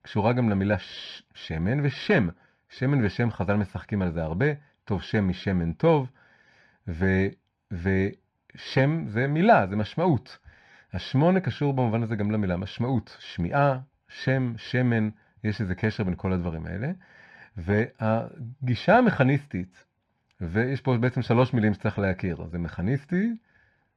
קשורה גם למילה ש- שמן ושם. שמן ושם, חז"ל משחקים על זה הרבה, טוב שם משמן טוב, ושם ו- זה מילה, זה משמעות. השמונה קשור במובן הזה גם למילה משמעות, שמיעה. שם, שמן, יש איזה קשר בין כל הדברים האלה. והגישה המכניסטית, ויש פה בעצם שלוש מילים שצריך להכיר, זה מכניסטי,